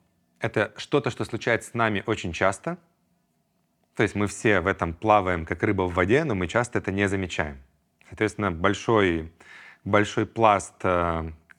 Это что-то, что случается с нами очень часто. То есть мы все в этом плаваем, как рыба в воде, но мы часто это не замечаем. Соответственно, большой, большой пласт